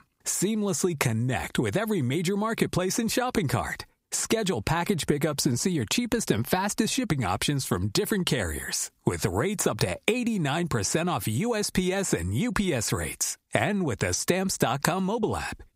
seamlessly connect with every major marketplace and shopping cart. Schedule package pickups and see your cheapest and fastest shipping options from different carriers. With rates up to 89% off USPS and UPS rates. And with the Stamps.com mobile app,